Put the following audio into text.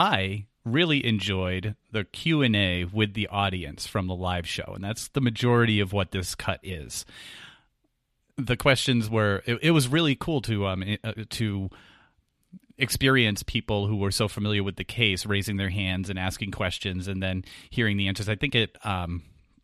I. Really enjoyed the Q and A with the audience from the live show, and that's the majority of what this cut is. The questions were; it, it was really cool to um, to experience people who were so familiar with the case raising their hands and asking questions, and then hearing the answers. I think it, um, I,